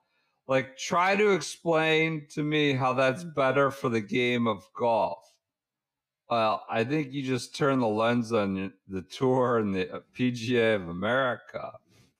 Like try to explain to me how that's better for the game of golf. Well, I think you just turn the lens on the tour and the PGA of America